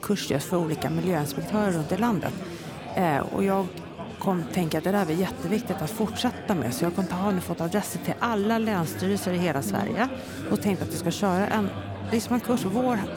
kurs just för olika miljöinspektörer runt i landet. Eh, och jag kom, tänkte att det där var jätteviktigt att fortsätta med. Så jag ta, har nu fått adresser till alla länsstyrelser i hela Sverige mm. och tänkte att jag ska köra en, liksom en kurs vår,